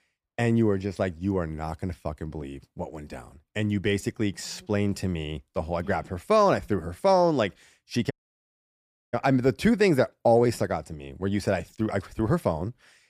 And you were just like, "You are not going to fucking believe what went down." And you basically explained to me the whole I grabbed her phone, I threw her phone like she came I mean the two things that always stuck out to me where you said I threw I threw her phone